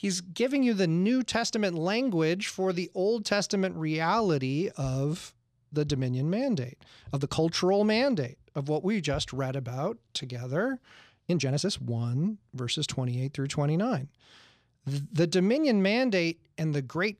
giving you the new testament language for the old testament reality of the dominion mandate of the cultural mandate of what we just read about together in Genesis one verses twenty eight through twenty nine. The dominion mandate and the great